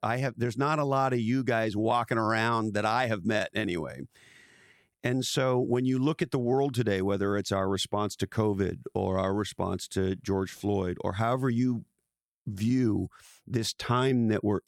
I, I have there's not a lot of you guys walking around that I have met anyway and so when you look at the world today, whether it's our response to covid or our response to george floyd, or however you view this time that we're